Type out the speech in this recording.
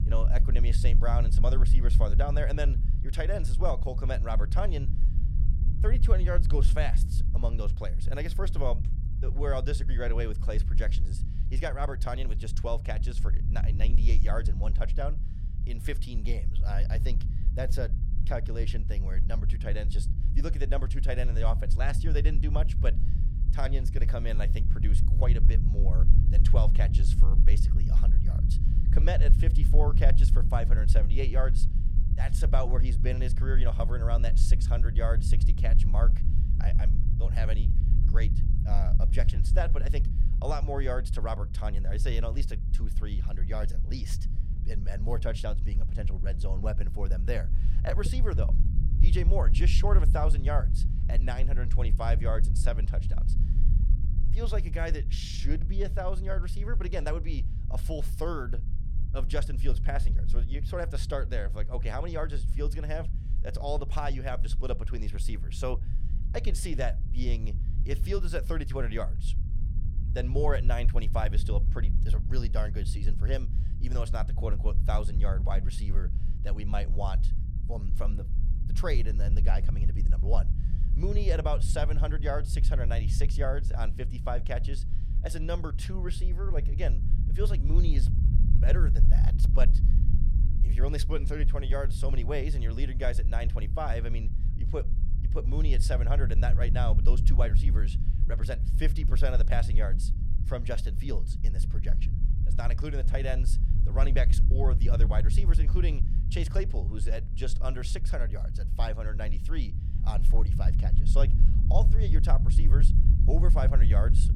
you know, Equinemius St. Brown and some other receivers farther down there. And then your tight ends as well, Cole Clement and Robert Tanyan, 3,200 yards goes fast among those players. And I guess, first of all, where I'll disagree right away with Clay's projections is he's got Robert Tanyan with just 12 catches for 98 yards and one touchdown in 15 games. I I think that's a, Calculation thing where number two tight ends just if you look at the number two tight end in the offense last year they didn't do much but Tanya's going to come in and I think produce quite a bit more than twelve catches for basically hundred yards. Comet at fifty four catches for five hundred seventy eight yards. That's about where he's been in his career you know hovering around that six hundred yard sixty catch mark. I I'm, don't have any great uh, objections to that, but I think a lot more yards to Robert Tanya in there. I say, you know, at least a two, three hundred yards, at least, and, and more touchdowns being a potential red zone weapon for them there. At receiver, though, DJ Moore, just short of a thousand yards at 925 yards and seven touchdowns. Feels like a guy that should be a thousand yard receiver, but again, that would be a full third of Justin Field's passing yards. So you sort of have to start there of like, okay, how many yards is Field's going to have? That's all the pie you have to split up between these receivers. So, I can see that being if field is at 3200 yards, then more at 925 is still a pretty is a really darn good season for him, even though it's not the quote unquote thousand yard wide receiver that we might want from from the, the trade. And then the guy coming in to be the number one Mooney at about 700 yards, 696 yards on 55 catches as a number two receiver. Like, again, it feels like Mooney is better than that. But if you're only splitting 30, 20 yards so many ways and you're leading guys at 925, I mean, you put. You put Mooney at 700 and that right now, but those two wide receivers represent 50% of the passing yards from Justin Fields in this projection. That's not including the tight ends, the running backs, or the other wide receivers, including Chase Claypool, who's at just under 600 yards at 593 on 45 catches. So, like all three of your top receivers, over 500 yards,